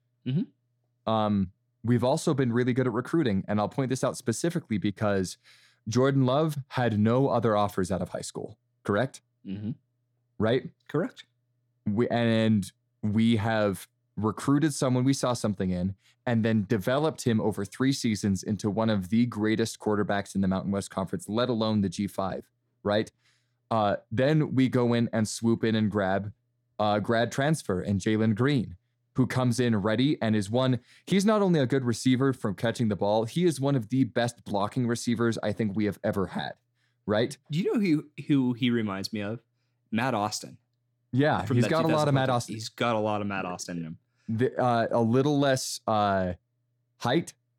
Mm-hmm. Um, we've also been really good at recruiting, and I'll point this out specifically because Jordan Love had no other offers out of high school. Correct. Mm-hmm. Right. Correct. We, and. We have recruited someone we saw something in, and then developed him over three seasons into one of the greatest quarterbacks in the Mountain West Conference, let alone the G five. Right? Uh, then we go in and swoop in and grab uh, grad transfer and Jalen Green, who comes in ready and is one. He's not only a good receiver from catching the ball, he is one of the best blocking receivers I think we have ever had. Right? Do you know who who he reminds me of? Matt Austin. Yeah, from he's got he a lot play. of Matt Austin. He's got a lot of Matt Austin in him. The, uh, a little less uh, height